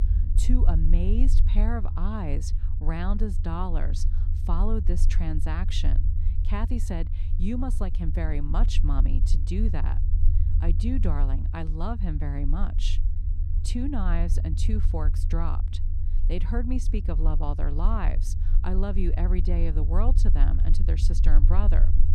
two amazed pair of eyes round as dollars followed this transaction kathy said you must like him very much mommy to do that i do darling i love him very much. two knives and two forks dropped they'd heard me speak of love all their lives i love you every day of the world to them and to their sister and brother